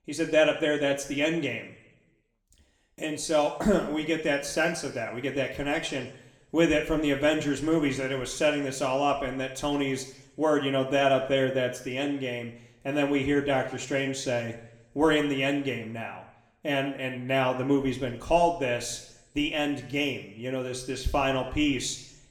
he said that up there. That's the end game. And so we get that sense of that. We get that connection with it from the Avengers movies that it was setting this all up, and that Tony's word. You know, that up there, that's the end game. And then we hear Doctor Strange say. We're in the end game now, and and now the movie's been called this the end game. You know this this final piece.